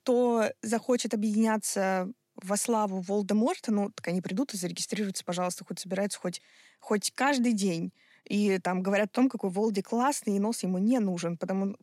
захочет объединяться во славу Волда ну, так они придут и зарегистрируются, пожалуйста, хоть собираются хоть, хоть каждый день. И там говорят о том, какой Волде классный, и нос ему не нужен, потому,